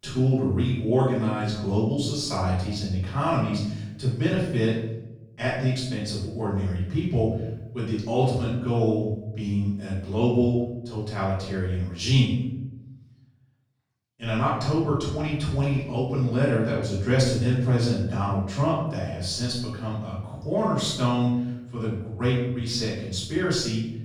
tool to reorganize global societies and economies to benefit at the expense of ordinary people, with the ultimate goal being a global totalitarian regime. In an October 2020 open letter that was addressed to then President Donald Trump, that has since become a cornerstone for the Great Reset conspiracy,